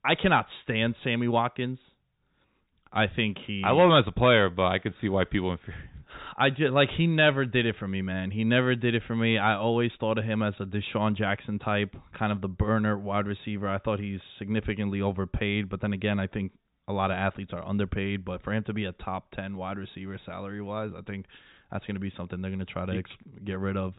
I cannot stand Sammy Watkins. I think he. I love him as a player, but I could see why people inferior. I just like he never did it for me, man. He never did it for me. I always thought of him as a Deshaun Jackson type, kind of the burner wide receiver. I thought he's significantly overpaid, but then again, I think. A lot of athletes are underpaid, but for him to be a top ten wide receiver salary wise, I think that's going to be something they're going to try to ex- get rid of.